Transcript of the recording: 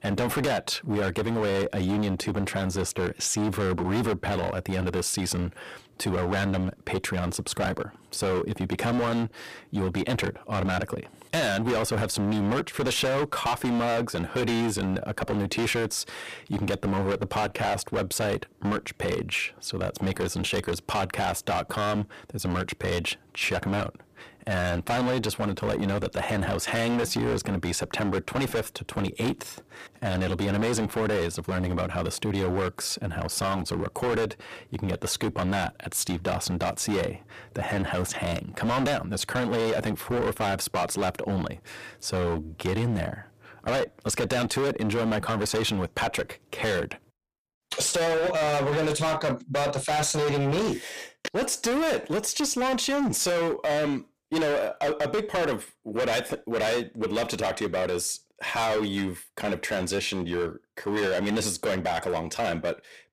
And don't forget, we are giving away a Union Tube and Transistor C Verb Reverb Pedal at the end of this season to a random Patreon subscriber. So if you become one, you will be entered automatically. And we also have some new merch for the show coffee mugs and hoodies and a couple new t shirts. You can get them over at the podcast website merch page. So that's makersandshakerspodcast.com. There's a merch page. Check them out. And finally, just wanted to let you know that the Hen House Hang this year is going to be September 25th to 28th. And it'll be an amazing four days of learning about how the studio works and how songs are recorded. You can get the scoop on that at stevedawson.ca. The Hen House Hang. Come on down. There's currently, I think, four or five spots left only. So get in there. All right, let's get down to it. Enjoy my conversation with Patrick Caird. So uh, we're going to talk about the fascinating me. Let's do it. Let's just launch in. So, um, you know, a, a big part of what I th- what I would love to talk to you about is how you've kind of transitioned your career. I mean, this is going back a long time, but